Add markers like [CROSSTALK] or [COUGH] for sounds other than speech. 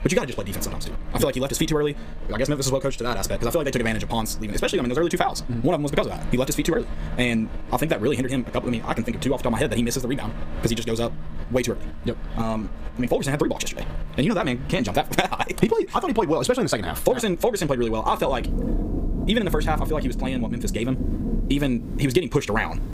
but you got to just play defense sometimes too i feel yeah. like he left his feet too early i guess memphis is well coached to that aspect because i feel like they took advantage of pawns leaving especially i mean those early two fouls mm-hmm. one of them was because of that he left his feet too early and i think that really hindered him a couple i mean i can think of two off the top of my head that he misses the rebound because he just goes up way too early yep um, i mean fulkerson had three blocks yesterday and you know that man can't jump that high. [LAUGHS] [LAUGHS] he played. I thought he played well, especially in the second half. Ferguson, Ferguson. played really well. I felt like, even in the first half, I feel like he was playing what Memphis gave him. Even he was getting pushed around,